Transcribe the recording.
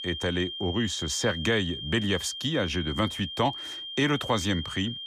est allé au russe Sergei Beliavsky, âgé de 28 ans. Et le troisième prix